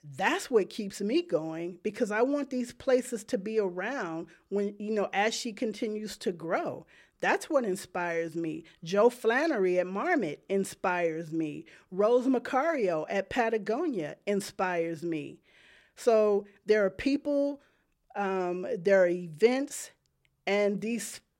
that's what keeps me going because I want these places to be around when, you know, as she continues to grow. That's what inspires me. Joe Flannery at Marmot inspires me. Rose Macario at Patagonia inspires me. So there are people, um, there are events and these